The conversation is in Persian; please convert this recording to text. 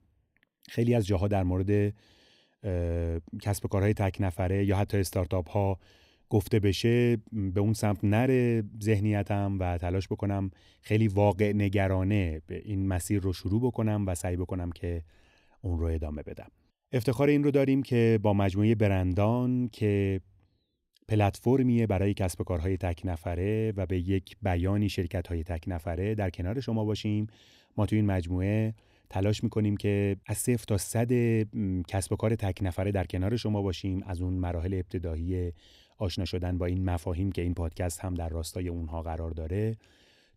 خیلی از جاها در مورد کسب کارهای تک نفره یا حتی استارتاپ ها گفته بشه به اون سمت نره ذهنیتم و تلاش بکنم خیلی واقع نگرانه به این مسیر رو شروع بکنم و سعی بکنم که اون رو ادامه بدم افتخار این رو داریم که با مجموعه برندان که پلتفرمیه برای کسب کارهای تک نفره و به یک بیانی شرکت های تک نفره در کنار شما باشیم ما توی این مجموعه تلاش میکنیم که از صفر تا صد کسب و کار تک نفره در کنار شما باشیم از اون مراحل ابتدایی آشنا شدن با این مفاهیم که این پادکست هم در راستای اونها قرار داره